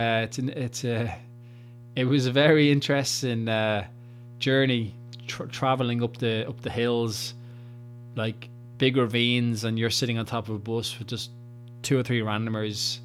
it's it's uh, it was a very interesting uh, journey, tra- traveling up the up the hills, like big ravines, and you're sitting on top of a bus with just. Two or three randomers